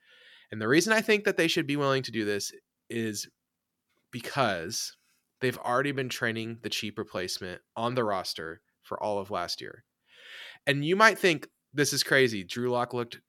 And the reason I think that they should be willing to do this is because they've already been training the cheap replacement on the roster for all of last year. And you might think this is crazy. Drew Locke looked